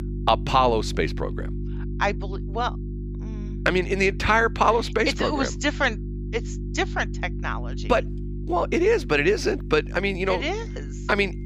Apollo space program. I believe. Well. I mean, in the entire Apollo space it was different. It's different technology. But well, it is, but it isn't. But I mean, you know, it is. I mean,